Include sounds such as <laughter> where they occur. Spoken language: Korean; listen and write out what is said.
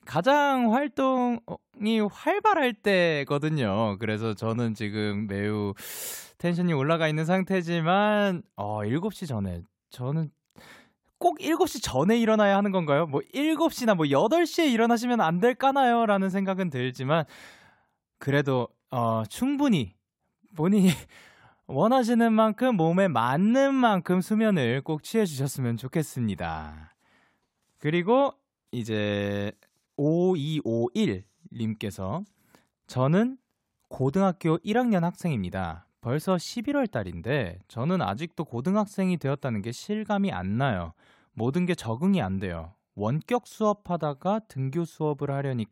가장 활동이 활발할 때거든요. 그래서 저는 지금 매우 텐션이 올라가 있는 상태지만 어 7시 전에 저는 꼭 7시 전에 일어나야 하는 건가요? 뭐 7시나 뭐 8시에 일어나시면 안 될까나요?라는 생각은 들지만 그래도 어, 충분히 본인이 <laughs> 원하시는 만큼 몸에 맞는 만큼 수면을 꼭 취해 주셨으면 좋겠습니다. 그리고 이제, 5251님께서, 저는 고등학교 1학년 학생입니다. 벌써 11월 달인데, 저는 아직도 고등학생이 되었다는 게 실감이 안 나요. 모든 게 적응이 안 돼요. 원격 수업 하다가 등교 수업을